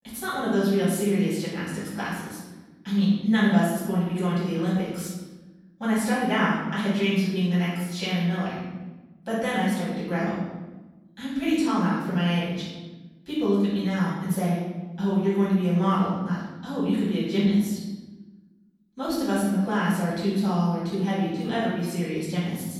It's not one of those real serious gymnastics classes. I mean, none of us is going to be going to the Olympics. When I started out, I had dreams of being the next Shannon Miller. But then I started to grow. I'm pretty tall now for my age. People look at me now and say, Oh, you're going to be a model, not, Oh, you could be a gymnast. Most of us in the class are too tall or too heavy to ever be serious gymnasts.